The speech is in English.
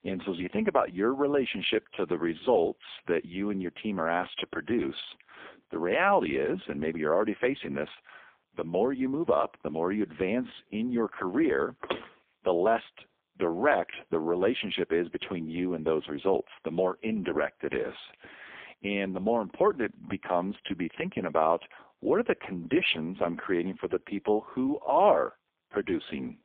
And so, as you think about your relationship to the results that you and your team are asked to produce, the reality is, and maybe you're already facing this. The more you move up, the more you advance in your career, the less direct the relationship is between you and those results, the more indirect it is. And the more important it becomes to be thinking about what are the conditions I'm creating for the people who are producing